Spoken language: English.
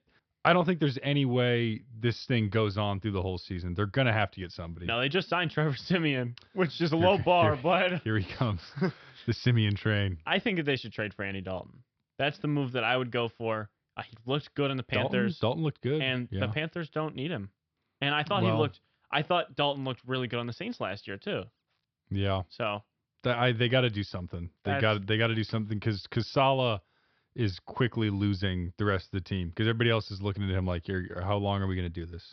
I don't think there's any way this thing goes on through the whole season. They're gonna have to get somebody. No, they just signed Trevor Simeon, which is a low bar, but here he comes the Simeon train. I think that they should trade for Andy Dalton. That's the move that I would go for. Uh, he looked good in the Panthers. Dalton? Dalton looked good, and yeah. the Panthers don't need him. And I thought well, he looked. I thought Dalton looked really good on the Saints last year too. Yeah. So the, I, they got to do something. They got they got to do something because because Sala is quickly losing the rest of the team because everybody else is looking at him like, You're, "How long are we going to do this?